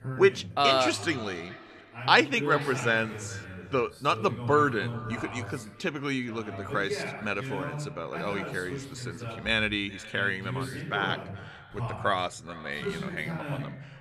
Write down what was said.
which uh, interestingly, I think represents. The not the burden you could because you, typically you look at the Christ metaphor and it's about like oh he carries the sins of humanity he's carrying them on his back with the cross and then they you know hang him up on them.